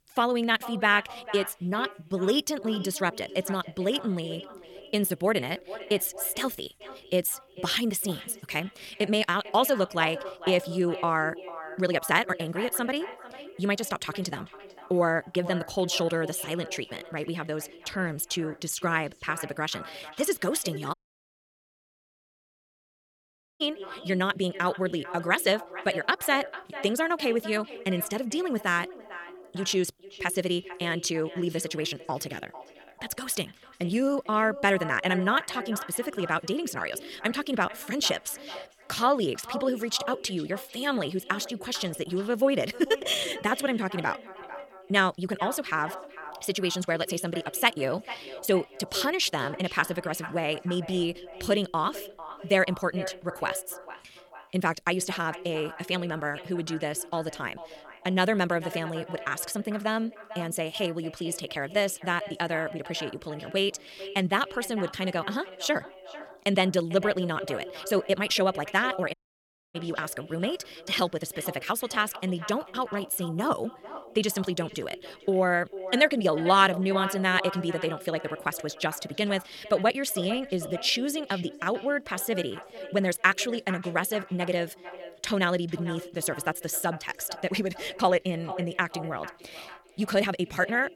following that feedback it's not blatantly disruptive it's not blatantly insubordinate it's stealthy it's behind the scenes, okay? It may also look like if you are really upset or angry at somebody, you might just stop talking to them or give them the cold shoulder, or the silent treatment, right? We have those terms to describe passive aggression. This is ghosting, y'all. mean, you're not being outwardly aggressive, but you're upset Things aren't okay with you. And instead of dealing with that, you choose passivity and to leave the situation altogether. That's ghosting. And you are better than that. And I'm not talking specifically about dating scenarios. I'm talking about friendships, colleagues, people who've reached out to you, your family who's asked you questions that you have avoided. That's what I'm talking about. Now, you can also have. Situations where, let's say, somebody upset you. So, to punish them in a passive aggressive way may be putting off their important requests. In fact, I used to have a, a family member who would do this all the time. Another member of the family would ask something of them and say, Hey, will you please take care of this, that, the other? We'd appreciate you pulling your weight. And that person would kind of go, Uh huh, sure. And then deliberately not do it. So it might show up like that, or in maybe you ask a roommate to help with a specific household task and they don't outright say no, they just simply don't do it. Or, and there can be a lot of nuance in that. It can be that they don't feel like the request was just to begin with. But what you're seeing is the choosing of the outward passivity when there's actually an aggressive, negative tonality beneath the surface that's the subtext that we would call it in in the acting world you could have a partner